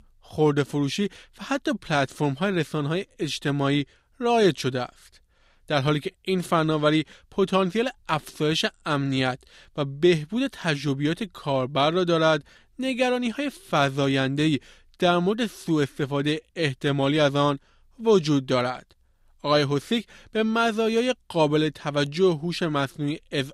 خورده فروشی و حتی پلتفرم های رسانه های اجتماعی رایج شده است در حالی که این فناوری پتانسیل افزایش امنیت و بهبود تجربیات کاربر را دارد نگرانی های در مورد سوء استفاده احتمالی از آن وجود دارد آقای حسیک به مزایای قابل توجه هوش مصنوعی